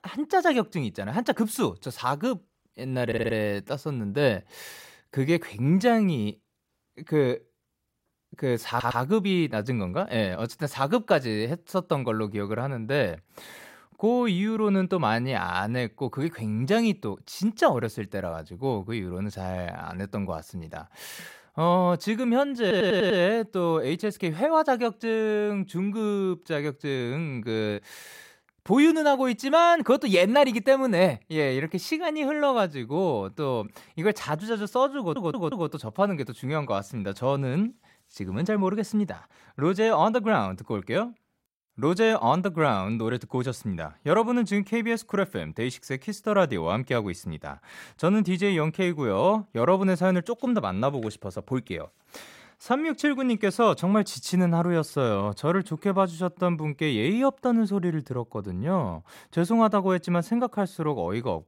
한자 자격증 있잖아요. 한자 급수. 저 4급 옛날에 땄었는데, 그게 굉장히, 그, 그 4급이 낮은 건가? 예, 어쨌든 4급까지 했었던 걸로 기억을 하는데, 그 이후로는 또 많이 안 했고, 그게 굉장히 또, 진짜 어렸을 때라가지고, 그 이후로는 잘안 했던 것 같습니다. 어, 지금 현재, 또, HSK 회화 자격증, 중급 자격증, 그, 보유는 하고 있지만, 그것도 옛날이기 때문에, 예, 이렇게 시간이 흘러가지고, 또, 이걸 자주자주 자주 써주고, 또 접하는 게또 중요한 것 같습니다. 저는, 지금은 잘 모르겠습니다. 로제의 언더그라운드 듣고 올게요. 로제의 언더그라운드 노래 듣고 오셨습니다. 여러분은 지금 KBS 쿨FM 데이식스의 키스터라디오와 함께하고 있습니다. 저는 DJ 영케이고요 여러분의 사연을 조금 더 만나보고 싶어서 볼게요. 3679님께서 정말 지치는 하루였어요. 저를 좋게 봐주셨던 분께 예의 없다는 소리를 들었거든요. 죄송하다고 했지만 생각할수록 어이가